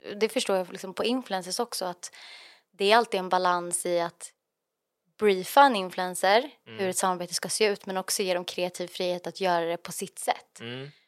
Det förstår jag liksom på influencers också, att det är alltid en balans i att briefa en influencer mm. hur ett samarbete ska se ut men också ge dem kreativ frihet att göra det på sitt sätt.